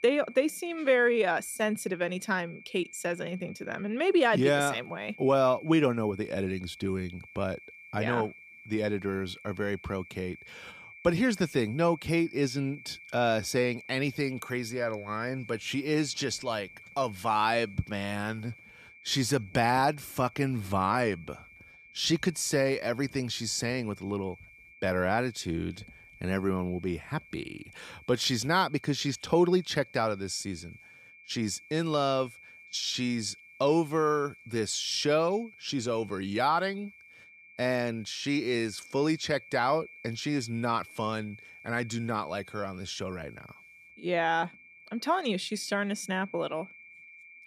They, they seem very uh, sensitive anytime Kate says anything to them. And maybe I'd yeah. be the same way. Well, we don't know what the editing's doing, but I yeah. know the editors are very pro Kate. But here's the thing no, Kate isn't uh, saying anything crazy out of line, but she is just like a vibe, man. She's a bad fucking vibe. She could say everything she's saying with a little better attitude and everyone will be happy. But she's not because she's totally checked out of this season. She's in love. She's over this show. She's over yachting and she is fully checked out and she is not fun. And I do not like her on this show right now. Yeah. I'm telling you, she's starting to snap a little.